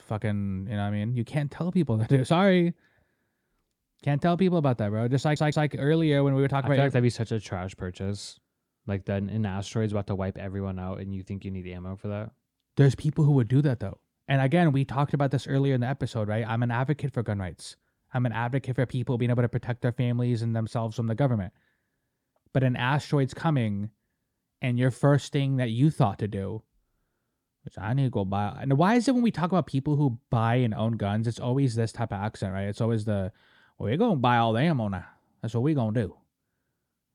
fucking you know. what I mean, you can't tell people that. Dude. Sorry. Can't tell people about that, bro. Just like earlier when we were talking about I feel it, like that'd be such a trash purchase. Like then an asteroid's about to wipe everyone out and you think you need the ammo for that. There's people who would do that though. And again, we talked about this earlier in the episode, right? I'm an advocate for gun rights. I'm an advocate for people being able to protect their families and themselves from the government. But an asteroid's coming, and your first thing that you thought to do. Which I need to go buy. And why is it when we talk about people who buy and own guns, it's always this type of accent, right? It's always the we're gonna buy all the ammo now. That's what we're gonna do.